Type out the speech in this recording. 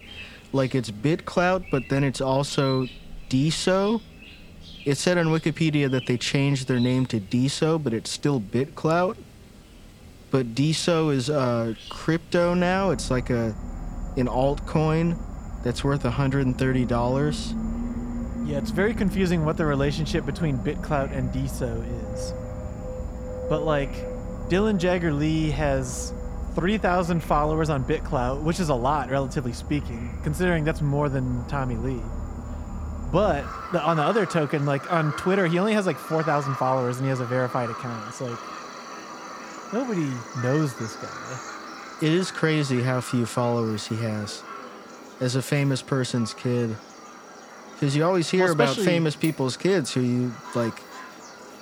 Like it's BitClout, but then it's also Deso. It said on Wikipedia that they changed their name to Deso, but it's still BitClout. But Deso is a uh, crypto now. It's like a an altcoin that's worth one hundred and thirty dollars. Yeah, it's very confusing what the relationship between BitClout and Deso is. But like Dylan Jagger Lee has. 3000 followers on bitcloud which is a lot relatively speaking considering that's more than tommy lee but the, on the other token like on twitter he only has like 4000 followers and he has a verified account it's like nobody knows this guy it is crazy how few followers he has as a famous person's kid because you always hear well, especially- about famous people's kids who you like